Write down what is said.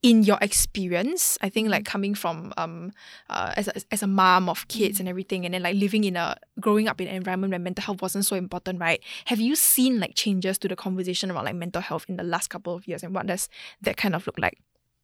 in your experience i think like coming from um uh, as, a, as a mom of kids and everything and then like living in a growing up in an environment where mental health wasn't so important right have you seen like changes to the conversation around like mental health in the last couple of years and what does that kind of look like